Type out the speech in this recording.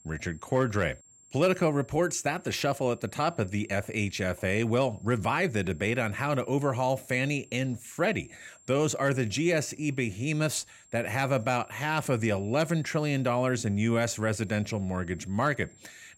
Richard Cordray. Politico reports that the shuffle at the top of the FHFA will revive the debate on how to overhaul Fannie and Freddie. Those are the GSE behemoths that have about half of the $11 trillion in U.S. residential mortgage market.